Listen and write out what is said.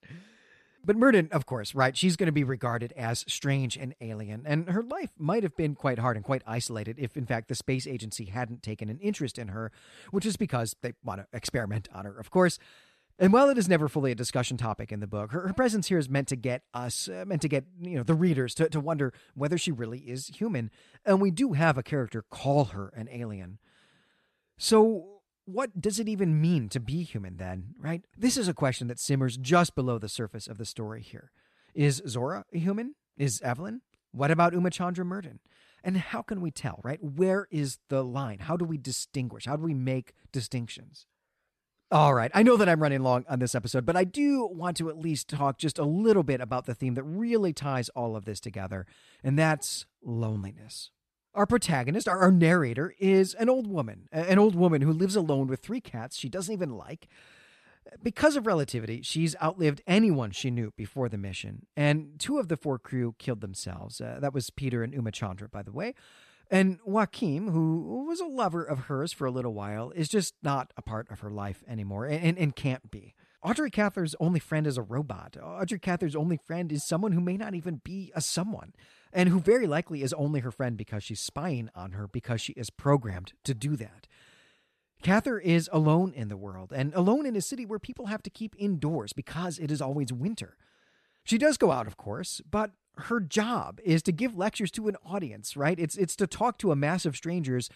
But Merton, of course, right, she's going to be regarded as strange and alien, and her life might have been quite hard and quite isolated if, in fact, the space agency hadn't taken an interest in her, which is because they want to experiment on her, of course. And while it is never fully a discussion topic in the book, her presence here is meant to get us, uh, meant to get, you know, the readers to, to wonder whether she really is human, and we do have a character call her an alien. So... What does it even mean to be human then, right? This is a question that simmers just below the surface of the story here. Is Zora a human? Is Evelyn? What about Uma Chandra Murden? And how can we tell, right? Where is the line? How do we distinguish? How do we make distinctions? All right, I know that I'm running long on this episode, but I do want to at least talk just a little bit about the theme that really ties all of this together, and that's loneliness. Our protagonist, our narrator, is an old woman. An old woman who lives alone with three cats she doesn't even like. Because of relativity, she's outlived anyone she knew before the mission. And two of the four crew killed themselves. Uh, that was Peter and Uma Chandra, by the way. And Joaquin, who was a lover of hers for a little while, is just not a part of her life anymore and, and can't be. Audrey Cather's only friend is a robot. Audrey Cather's only friend is someone who may not even be a someone and who very likely is only her friend because she's spying on her because she is programmed to do that. Cather is alone in the world and alone in a city where people have to keep indoors because it is always winter. She does go out, of course, but. Her job is to give lectures to an audience, right? It's, it's to talk to a mass of strangers